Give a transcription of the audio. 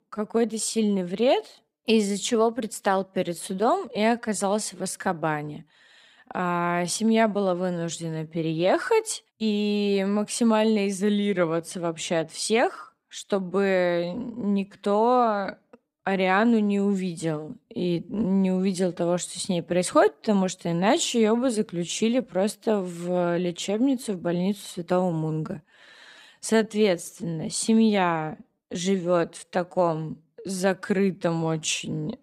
какой-то сильный вред, из-за чего предстал перед судом и оказался в Аскабане. А семья была вынуждена переехать и максимально изолироваться вообще от всех, чтобы никто... Ариану не увидел, и не увидел того, что с ней происходит, потому что иначе ее бы заключили просто в лечебницу, в больницу Святого Мунга. Соответственно, семья живет в таком закрытом